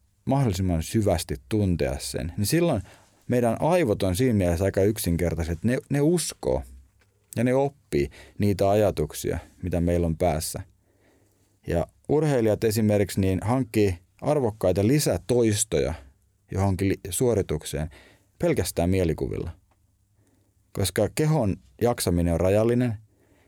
mahdollisimman syvästi tuntea sen, niin silloin meidän aivot on siinä mielessä aika yksinkertaiset. Ne, ne uskoo ja ne oppii niitä ajatuksia, mitä meillä on päässä. Ja urheilijat esimerkiksi niin hankkii arvokkaita lisätoistoja johonkin suoritukseen pelkästään mielikuvilla. Koska kehon jaksaminen on rajallinen,